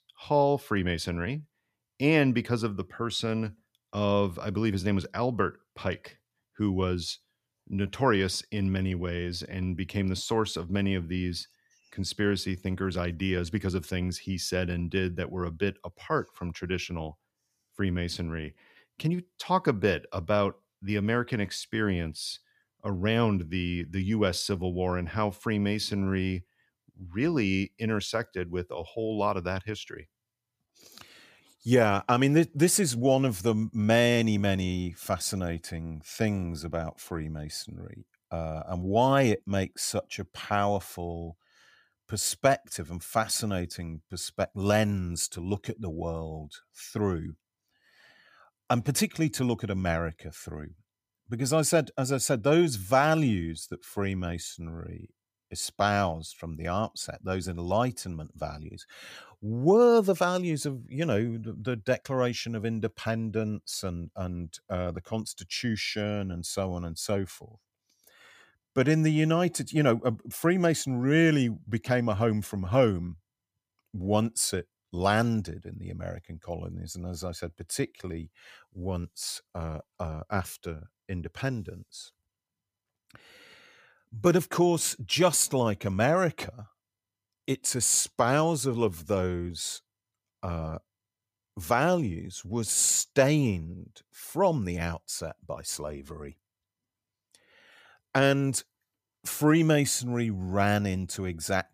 Hall Freemasonry, and because of the person of, I believe his name was Albert Pike, who was notorious in many ways and became the source of many of these conspiracy thinkers' ideas because of things he said and did that were a bit apart from traditional Freemasonry. Can you talk a bit about the American experience around the, the U.S. Civil War and how Freemasonry? really intersected with a whole lot of that history yeah i mean th- this is one of the many many fascinating things about freemasonry uh, and why it makes such a powerful perspective and fascinating perspe- lens to look at the world through and particularly to look at america through because i said as i said those values that freemasonry espoused from the outset those enlightenment values were the values of you know the declaration of independence and and uh, the constitution and so on and so forth but in the united you know a freemason really became a home from home once it landed in the american colonies and as i said particularly once uh, uh, after independence but of course, just like America, its espousal of those uh, values was stained from the outset by slavery. And Freemasonry ran into